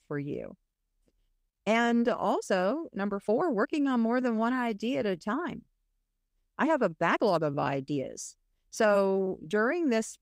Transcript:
for you and also number four working on more than one idea at a time i have a backlog of ideas so, during this